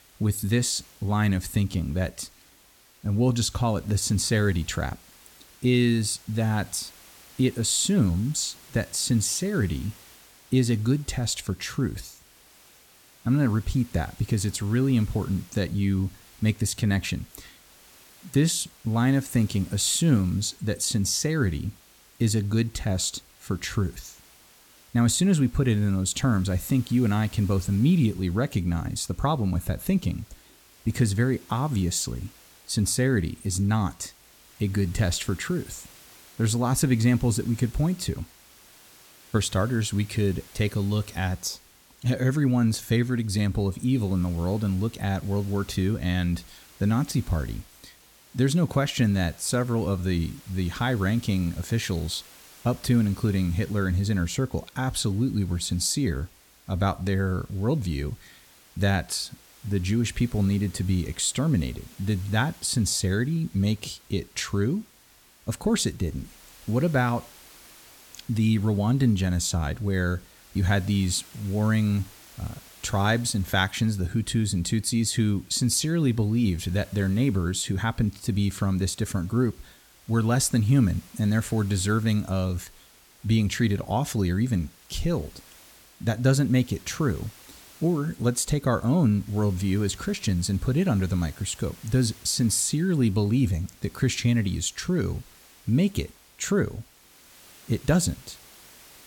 with this line of thinking that and we'll just call it the sincerity trap is that it assumes that sincerity is a good test for truth i'm going to repeat that because it's really important that you make this connection this line of thinking assumes that sincerity is a good test for truth. Now, as soon as we put it in those terms, I think you and I can both immediately recognize the problem with that thinking, because very obviously, sincerity is not a good test for truth. There's lots of examples that we could point to. For starters, we could take a look at everyone's favorite example of evil in the world and look at World War II and the Nazi Party there's no question that several of the, the high-ranking officials up to and including hitler and his inner circle absolutely were sincere about their worldview that the jewish people needed to be exterminated did that sincerity make it true of course it didn't what about the rwandan genocide where you had these warring uh, Tribes and factions, the Hutus and Tutsis, who sincerely believed that their neighbors, who happened to be from this different group, were less than human and therefore deserving of being treated awfully or even killed. That doesn't make it true. Or let's take our own worldview as Christians and put it under the microscope. Does sincerely believing that Christianity is true make it true? It doesn't.